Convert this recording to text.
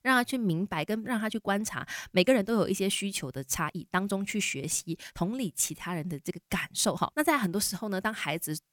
让他去明白跟让他去观。察每个人都有一些需求的差异当中去学习，同理其他人的这个感受哈。那在很多时候呢，当孩子